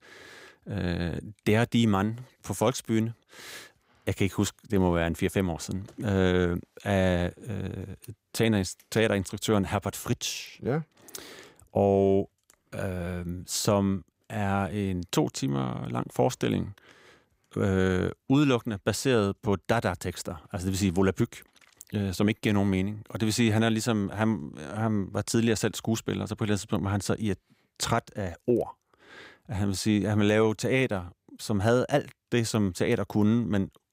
Der øh, der de mand på Folksbyen, jeg kan ikke huske, det må være en 4-5 år siden, øh, af øh, teaterinstruktøren Herbert Fritsch. Ja. Og øh, som er en to timer lang forestilling, øh, udelukkende baseret på Dada-tekster, altså det vil sige Volapyk, øh, som ikke giver nogen mening. Og det vil sige, han er ligesom, han, han var tidligere selv skuespiller, og så på et eller andet tidspunkt var han så i et træt af ord. Han sige, at han vil sige, han lave teater, som havde alt det, som teater kunne, men